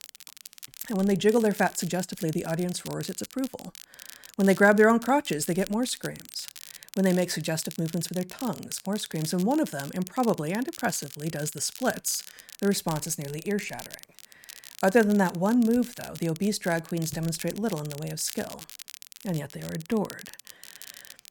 and when they jiggle their fat suggestively, the audience roars its approval. When they grab their own crotches, they get more screams. When they make suggestive movements with their tongues, more screams. And one of them, improbably and impressively, does the splits, the response is nearly ear shattering. Other than that one move, though, the obese drag queens demonstrate little in the way of skill. And yet they are adored.